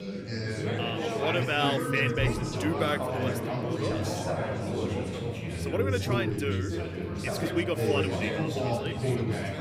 uh, a lot of our fan base do bag for the Western Bulldogs. Yeah. So, what I'm going to try and do is because we got flooded with emails, obviously.